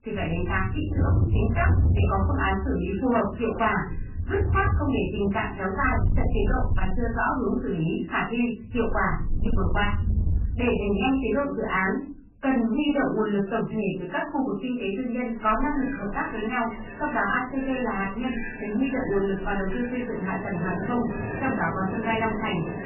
thì phải đánh giá kỹ lưỡng, chính xác để có phương án xử lý phù hợp, hiệu quả, dứt khoát không để tình trạng kéo dài, chậm tiến độ và chưa rõ hướng xử lý khả thi, hiệu quả như vừa qua. Để đẩy nhanh tiến độ dự án, cần huy động nguồn lực tổng thể từ các khu vực kinh tế tư nhân có năng lực hợp tác với nhau, trong đó ACV là hạt nhân để huy động nguồn lực vào đầu tư xây dựng hạ tầng hàng không, trong đó có sân bay Long Thành